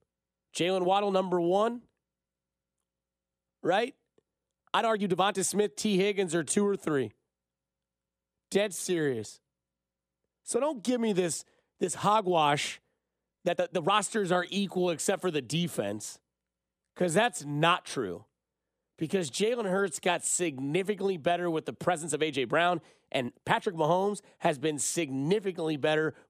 jalen waddell number one right i'd argue devonta smith t higgins are two or three dead serious so don't give me this, this hogwash that the, the rosters are equal except for the defense because that's not true because Jalen Hurts got significantly better with the presence of A.J. Brown, and Patrick Mahomes has been significantly better